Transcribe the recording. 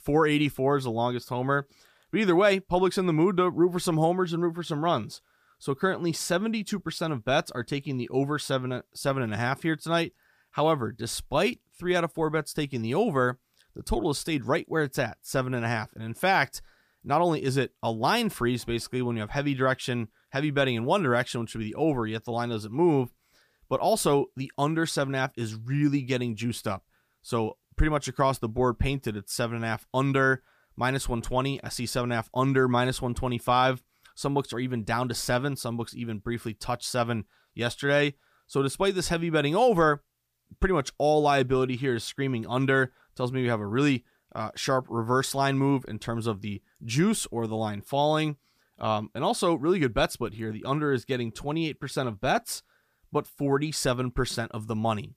484 as the longest homer. But either way, public's in the mood to root for some homers and root for some runs. So currently 72% of bets are taking the over seven seven and a half here tonight. However, despite three out of four bets taking the over, the total has stayed right where it's at, seven and a half. And in fact, not only is it a line freeze, basically, when you have heavy direction, heavy betting in one direction, which would be the over, yet the line doesn't move. But also the under seven and a half is really getting juiced up. So Pretty much across the board painted at seven and a half under minus 120. I see seven and a half under minus 125. Some books are even down to seven. Some books even briefly touched seven yesterday. So, despite this heavy betting over, pretty much all liability here is screaming under. Tells me we have a really uh, sharp reverse line move in terms of the juice or the line falling. Um, and also, really good bet split here. The under is getting 28% of bets, but 47% of the money